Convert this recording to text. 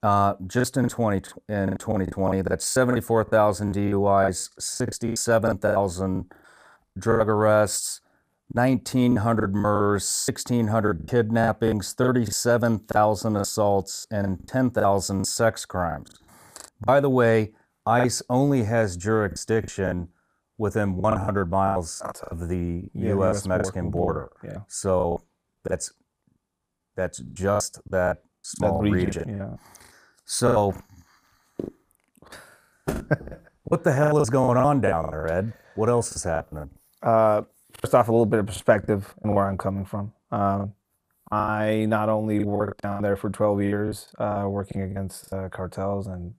uh, just in 2020, in twenty twenty. That's seventy four thousand DUIs, sixty seven thousand drug arrests, nineteen hundred murders, sixteen hundred kidnappings, thirty seven thousand assaults, and ten thousand sex crimes. By the way, ICE only has jurisdiction within one hundred miles of the U.S. Yeah, the US Mexican border. border. Yeah, so that's that's just that small region, region yeah so what the hell is going on down there ed what else is happening uh first off a little bit of perspective and where i'm coming from um, i not only worked down there for 12 years uh, working against uh, cartels and